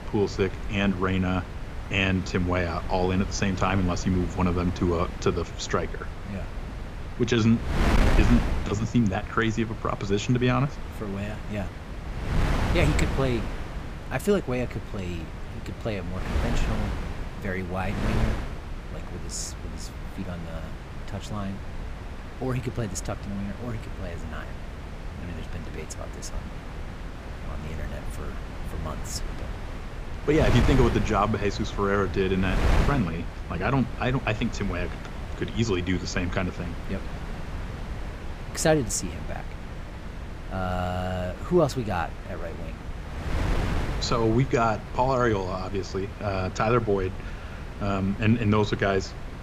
Poolsick and Reina and Tim Wea all in at the same time unless you move one of them to a to the striker. Yeah. Which isn't not doesn't seem that crazy of a proposition to be honest. For Wea, yeah, yeah, he could play. I feel like Wea could play. He could play a more conventional, very wide winger, like with his with his feet on the touchline, or he could play this tucked in winger, or he could play as a nine. I mean, there's been debates about this on on the internet for, for months, but. But yeah, if you think of what the job of Jesus Ferreira did in that friendly, like I don't, I don't, I think Tim Wea could could easily do the same kind of thing. Yep. Excited to see him back. Uh, who else we got at right wing? So we've got Paul Ariola, obviously, uh, Tyler Boyd. Um, and and those are guys